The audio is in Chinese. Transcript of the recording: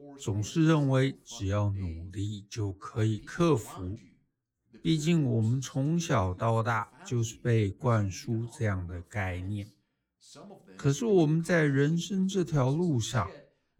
总是认为只要努力就可以克服。毕竟，我们从小到大就是被灌输这样的概念。可是，我们在人生这条路上